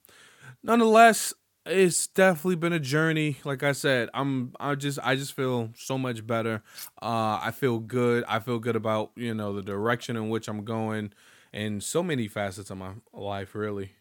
nonetheless, it's definitely been a journey. Like I said, I'm I just I just feel so much better. Uh I feel good. I feel good about, you know, the direction in which I'm going and so many facets of my life, really.